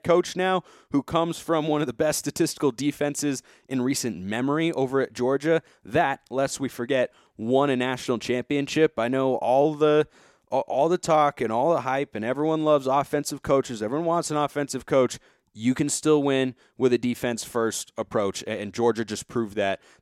coach now who comes from one of the best statistical defenses in recent memory over at Georgia that, lest we forget, won a national championship. I know all the all the talk and all the hype and everyone loves offensive coaches, everyone wants an offensive coach you can still win with a defense first approach and georgia just proved that